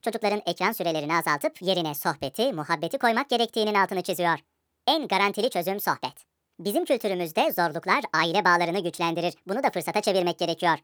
çocukların ekran sürelerini azaltıp yerine sohbeti, muhabbeti koymak gerektiğinin altını çiziyor. En garantili çözüm sohbet. Bizim kültürümüzde zorluklar aile bağlarını güçlendirir, bunu da fırsata çevirmek gerekiyor.